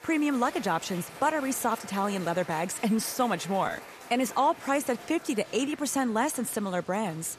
premium luggage options, buttery soft Italian leather bags, and so much more. And is all priced at 50 to 80% less than similar brands.